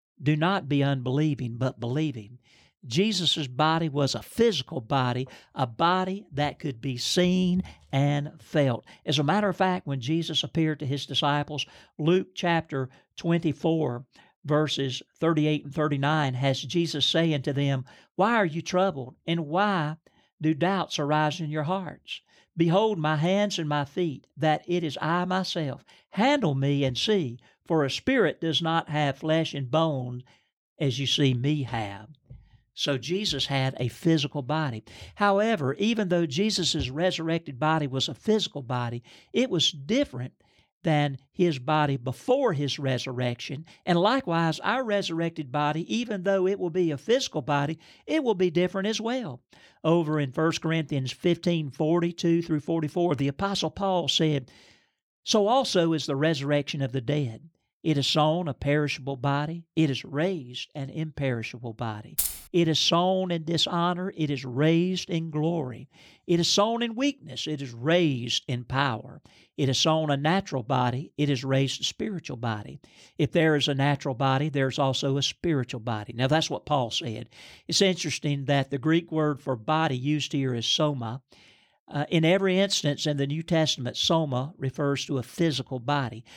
Do not be unbelieving, but believing." Jesus' body was a physical body, a body that could be seen and felt. As a matter of fact, when Jesus appeared to His disciples, Luke chapter 24 verses 38 and 39 has Jesus saying to them, Why are you troubled? And why do doubts arise in your hearts? Behold, my hands and my feet, that it is I myself. Handle me and see, for a spirit does not have flesh and bone as you see me have. So Jesus had a physical body. However, even though Jesus' resurrected body was a physical body, it was different than his body before his resurrection. And likewise, our resurrected body, even though it will be a physical body, it will be different as well. Over in 1 Corinthians 15:42 through 44, the apostle Paul said, "So also is the resurrection of the dead." It is sown a perishable body. It is raised an imperishable body. It is sown in dishonor. It is raised in glory. It is sown in weakness. It is raised in power. It is sown a natural body. It is raised a spiritual body. If there is a natural body, there is also a spiritual body. Now, that's what Paul said. It's interesting that the Greek word for body used here is soma. Uh, in every instance in the New Testament, soma refers to a physical body.